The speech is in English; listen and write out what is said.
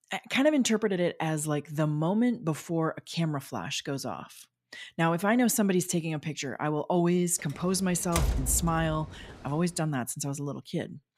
Um, I kind of interpreted it as like the moment before a camera flash goes off. Now, if I know somebody's taking a picture, I will always compose myself and smile. I've always done that since I was a little kid.